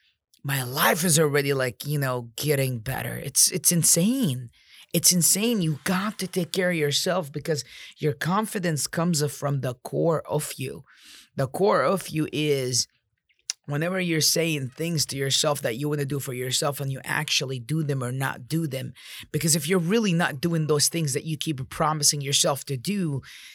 my life is already like you know getting better It's it's insane it's insane. You got to take care of yourself because your confidence comes from the core of you. The core of you is whenever you're saying things to yourself that you want to do for yourself and you actually do them or not do them. Because if you're really not doing those things that you keep promising yourself to do